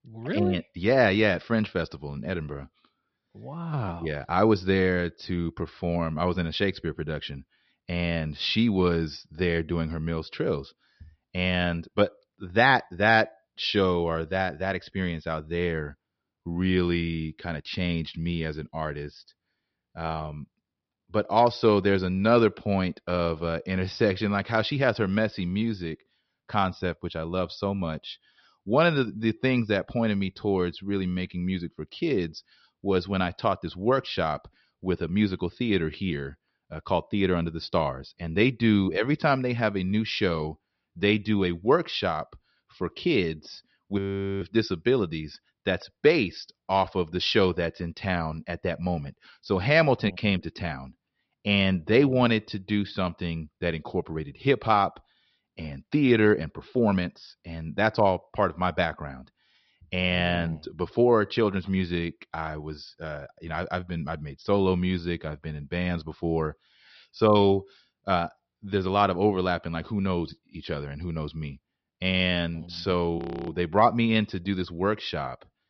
Really? It, yeah yeah at French festival in Edinburgh Wow yeah I was there to perform I was in a Shakespeare production and she was there doing her Mills trills and but that that show or that that experience out there really kind of changed me as an artist um, but also there's another point of uh, intersection like how she has her messy music. Concept, which I love so much. One of the, the things that pointed me towards really making music for kids was when I taught this workshop with a musical theater here uh, called Theater Under the Stars. And they do every time they have a new show, they do a workshop for kids with disabilities that's based off of the show that's in town at that moment. So Hamilton came to town and they wanted to do something that incorporated hip hop and theater and performance and that's all part of my background and oh. before children's music i was uh you know i've been i've made solo music i've been in bands before so uh there's a lot of overlap in like who knows each other and who knows me and oh. so they brought me in to do this workshop